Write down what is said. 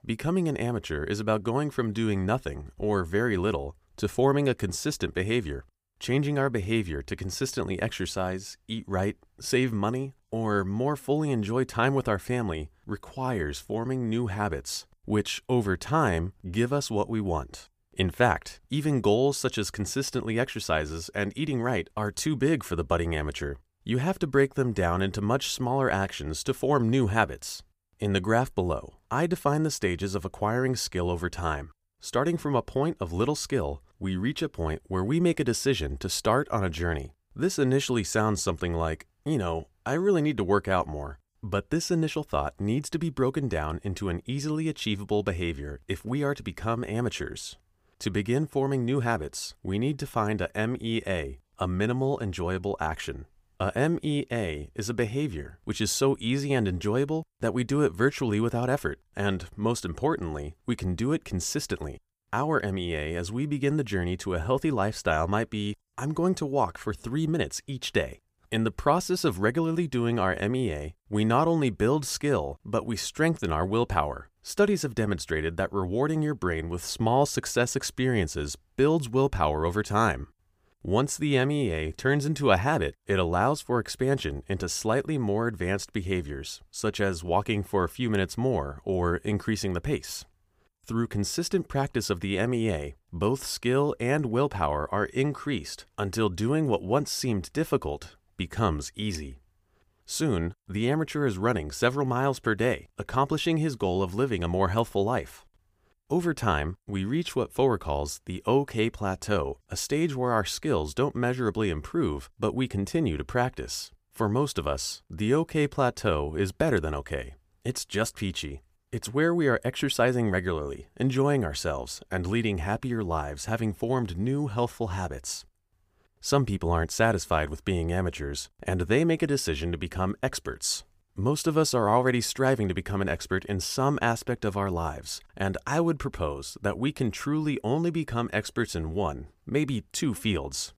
Becoming an amateur is about going from doing nothing or very little to forming a consistent behavior. Changing our behavior to consistently exercise, eat right, save money, or more fully enjoy time with our family requires forming new habits, which, over time, give us what we want. In fact, even goals such as consistently exercises and eating right are too big for the budding amateur. You have to break them down into much smaller actions to form new habits. In the graph below, I define the stages of acquiring skill over time. Starting from a point of little skill, we reach a point where we make a decision to start on a journey. This initially sounds something like, you know, I really need to work out more. But this initial thought needs to be broken down into an easily achievable behavior if we are to become amateurs. To begin forming new habits, we need to find a MEA, a minimal enjoyable action. A MEA is a behavior which is so easy and enjoyable that we do it virtually without effort. And, most importantly, we can do it consistently. Our MEA as we begin the journey to a healthy lifestyle might be I'm going to walk for three minutes each day. In the process of regularly doing our MEA, we not only build skill, but we strengthen our willpower. Studies have demonstrated that rewarding your brain with small success experiences builds willpower over time. Once the MEA turns into a habit, it allows for expansion into slightly more advanced behaviors, such as walking for a few minutes more or increasing the pace. Through consistent practice of the MEA, both skill and willpower are increased until doing what once seemed difficult becomes easy. Soon, the amateur is running several miles per day, accomplishing his goal of living a more healthful life. Over time, we reach what Fowler calls the OK Plateau, a stage where our skills don't measurably improve, but we continue to practice. For most of us, the OK Plateau is better than OK. It's just peachy. It's where we are exercising regularly, enjoying ourselves, and leading happier lives having formed new healthful habits. Some people aren't satisfied with being amateurs, and they make a decision to become experts. Most of us are already striving to become an expert in some aspect of our lives, and I would propose that we can truly only become experts in one, maybe two fields.